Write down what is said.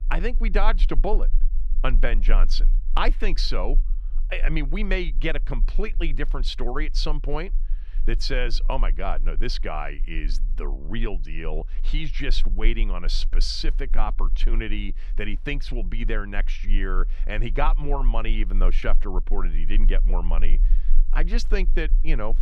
I think we dodged a bullet on Ben Johnson. I think so. I mean, we may get a completely different story at some point that says, Oh my God, no, this guy is the real deal. He's just waiting on a specific opportunity that he thinks will be there next year and he got more money, even though Schefter reported he didn't get more money. I just think that, you know,